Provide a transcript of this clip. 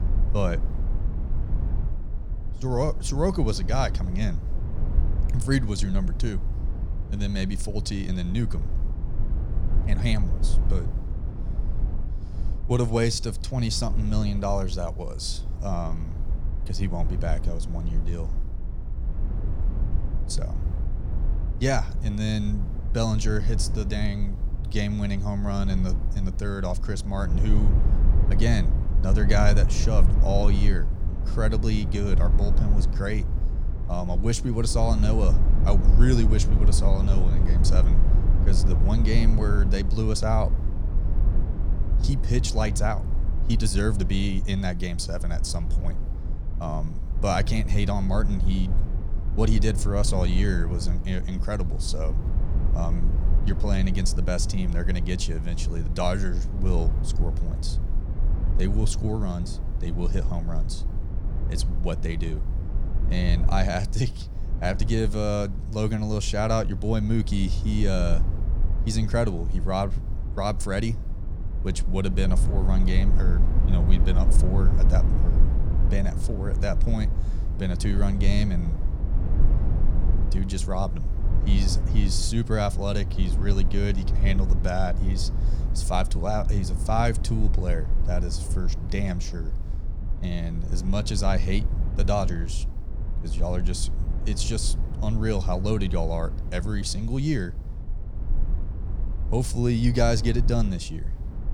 but. Soroka was a guy coming in, and Freed was your number two, and then maybe Fulty and then Newcomb, and Hamels. But what a waste of twenty something million dollars that was, because um, he won't be back. That was a one year deal. So, yeah, and then Bellinger hits the dang game winning home run in the in the third off Chris Martin, who, again, another guy that shoved all year. Incredibly good. Our bullpen was great. Um, I wish we would have saw a Noah. I really wish we would have saw a Noah in Game Seven because the one game where they blew us out, he pitched lights out. He deserved to be in that Game Seven at some point. Um, but I can't hate on Martin. He, what he did for us all year was incredible. So um, you're playing against the best team. They're going to get you eventually. The Dodgers will score points. They will score runs. They will hit home runs. It's what they do, and I have to I have to give uh, Logan a little shout out. Your boy Mookie, he uh, he's incredible. He robbed Rob Freddie, which would have been a four run game, or you know we'd been up four at that, or been at four at that point, been a two run game, and dude just robbed him. He's he's super athletic. He's really good. He can handle the bat. He's he's five tool. He's a five tool player. That is for damn sure. And as much as I hate the Dodgers, because y'all are just—it's just unreal how loaded y'all are every single year. Hopefully, you guys get it done this year.